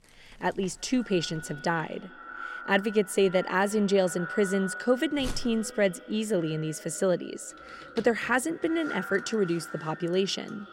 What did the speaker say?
At least two patients have died. Advocates say that, as in jails and prisons, COVID 19 spreads easily in these facilities, but there hasn't been an effort to reduce the population.